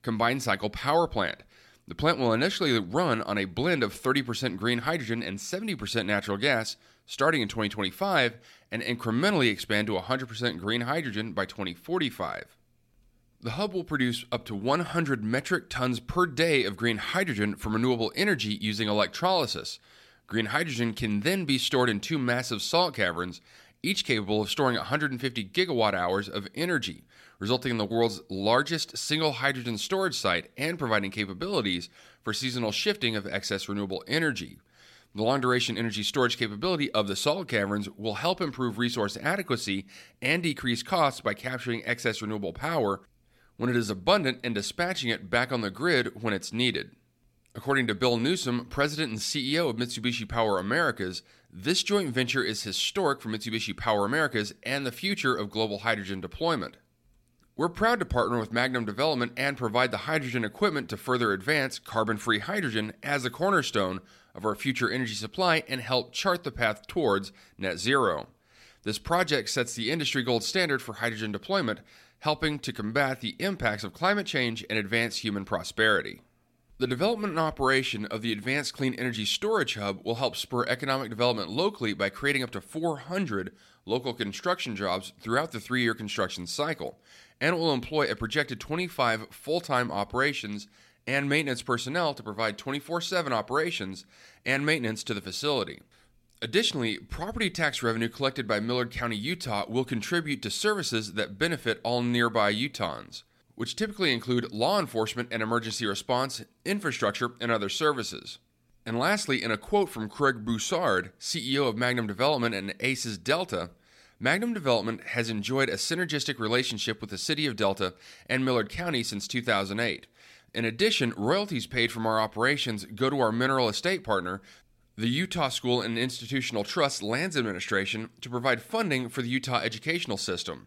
combined cycle power plant. The plant will initially run on a blend of 30% green hydrogen and 70% natural gas starting in 2025 and incrementally expand to 100% green hydrogen by 2045. The hub will produce up to 100 metric tons per day of green hydrogen from renewable energy using electrolysis. Green hydrogen can then be stored in two massive salt caverns, each capable of storing 150 gigawatt hours of energy, resulting in the world's largest single hydrogen storage site and providing capabilities for seasonal shifting of excess renewable energy. The long duration energy storage capability of the salt caverns will help improve resource adequacy and decrease costs by capturing excess renewable power. When it is abundant and dispatching it back on the grid when it's needed. According to Bill Newsom, President and CEO of Mitsubishi Power Americas, this joint venture is historic for Mitsubishi Power Americas and the future of global hydrogen deployment. We're proud to partner with Magnum Development and provide the hydrogen equipment to further advance carbon free hydrogen as a cornerstone of our future energy supply and help chart the path towards net zero. This project sets the industry gold standard for hydrogen deployment, helping to combat the impacts of climate change and advance human prosperity. The development and operation of the Advanced Clean Energy Storage Hub will help spur economic development locally by creating up to 400 local construction jobs throughout the three year construction cycle, and it will employ a projected 25 full time operations and maintenance personnel to provide 24 7 operations and maintenance to the facility. Additionally, property tax revenue collected by Millard County, Utah will contribute to services that benefit all nearby Utahns, which typically include law enforcement and emergency response, infrastructure, and other services. And lastly, in a quote from Craig Boussard, CEO of Magnum Development and Aces Delta, Magnum Development has enjoyed a synergistic relationship with the City of Delta and Millard County since 2008. In addition, royalties paid from our operations go to our mineral estate partner, the Utah School and Institutional Trust Lands Administration to provide funding for the Utah educational system.